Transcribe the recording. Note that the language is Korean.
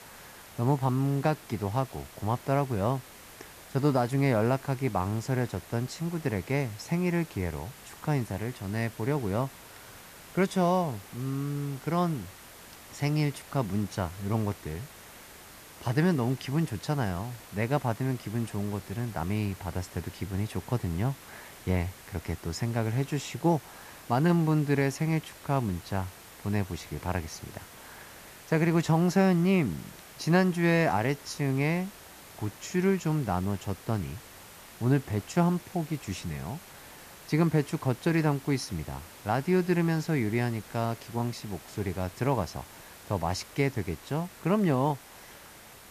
너무 반갑기도 하고 고맙더라고요. 저도 나중에 연락하기 망설여졌던 친구들에게 생일을 기회로 축하 인사를 전해 보려고요. 그렇죠. 음, 그런 생일 축하 문자, 이런 것들. 받으면 너무 기분 좋잖아요. 내가 받으면 기분 좋은 것들은 남이 받았을 때도 기분이 좋거든요. 예, 그렇게 또 생각을 해주시고 많은 분들의 생일 축하 문자 보내보시길 바라겠습니다. 자, 그리고 정서연님 지난 주에 아래층에 고추를 좀 나눠줬더니 오늘 배추 한 포기 주시네요. 지금 배추 겉절이 담고 있습니다. 라디오 들으면서 요리하니까 기광 씨 목소리가 들어가서 더 맛있게 되겠죠? 그럼요.